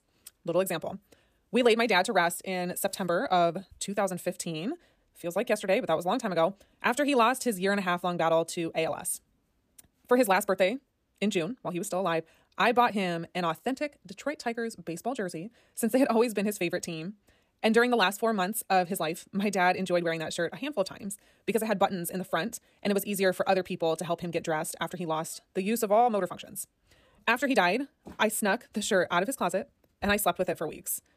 Little example. We laid my dad to rest in September of 2015. Feels like yesterday, but that was a long time ago. After he lost his year and a half long battle to ALS. For his last birthday in June, while he was still alive, I bought him an authentic Detroit Tigers baseball jersey since they had always been his favorite team. And during the last four months of his life, my dad enjoyed wearing that shirt a handful of times because it had buttons in the front and it was easier for other people to help him get dressed after he lost the use of all motor functions. After he died, I snuck the shirt out of his closet and I slept with it for weeks,